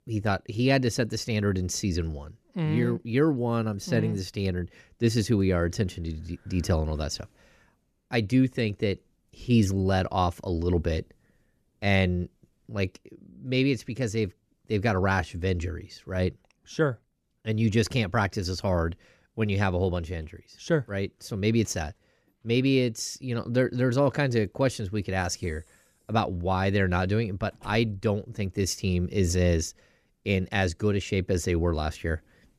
he thought he had to set the standard in season one. Mm-hmm. You're year, year one, I'm setting mm-hmm. the standard. This is who we are, attention to de- detail and all that stuff i do think that he's let off a little bit and like maybe it's because they've they've got a rash of injuries right sure and you just can't practice as hard when you have a whole bunch of injuries sure right so maybe it's that maybe it's you know there, there's all kinds of questions we could ask here about why they're not doing it but i don't think this team is as in as good a shape as they were last year